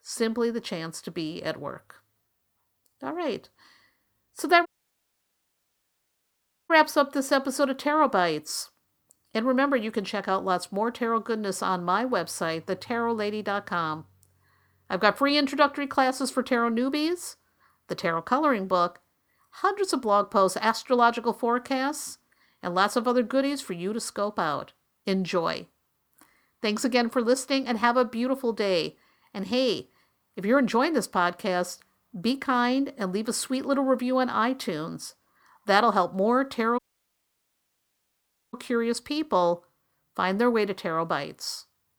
Simply the chance to be at work. All right. So that wraps up this episode of Tarot Bites. And remember, you can check out lots more tarot goodness on my website, the thetarolady.com. I've got free introductory classes for tarot newbies, the tarot coloring book, hundreds of blog posts, astrological forecasts, and lots of other goodies for you to scope out. Enjoy. Thanks again for listening and have a beautiful day. And hey, if you're enjoying this podcast, be kind and leave a sweet little review on iTunes. That'll help more tarot curious people find their way to tarot bites.